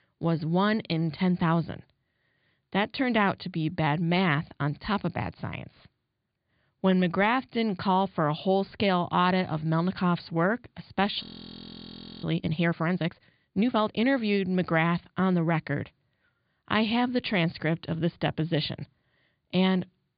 was one in 10,000. That turned out to be bad math on top of bad science. When McGrath didn't call for a whole scale audit of Melnikoff's work, especially in hair forensics, Neufeld interviewed McGrath on the record. I have the transcript of this deposition, and